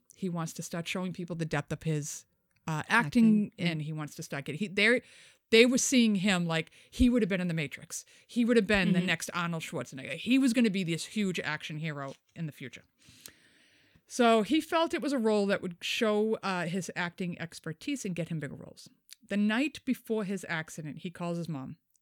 He wants to start showing people the depth of his uh, acting, acting, and he wants to start getting he there. They were seeing him like he would have been in the Matrix. He would have been mm-hmm. the next Arnold Schwarzenegger. He was gonna be this huge action hero in the future. So he felt it was a role that would show uh, his acting expertise and get him bigger roles. The night before his accident, he calls his mom.